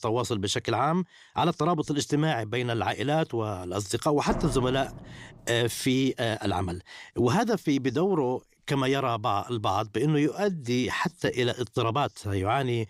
بشكل عام على الترابط الاجتماعي بين العائلات والاصدقاء وحتى الزملاء في العمل، وهذا في بدوره كما يرى البعض بانه يؤدي حتى الى اضطرابات يعاني